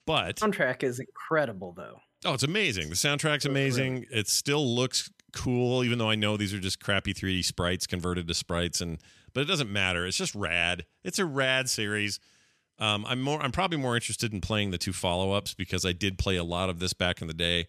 But the soundtrack is incredible, though. Oh, it's amazing. The soundtrack's so amazing. Great. It still looks. Cool, even though I know these are just crappy 3D sprites converted to sprites, and but it doesn't matter. It's just rad. It's a rad series. Um, I'm more. I'm probably more interested in playing the two follow-ups because I did play a lot of this back in the day,